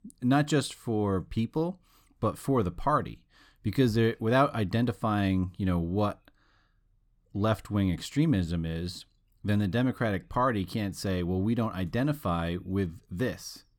not just for people, but for the party, because without identifying, you know, what left wing extremism is, then the Democratic Party can't say, well, we don't identify with this,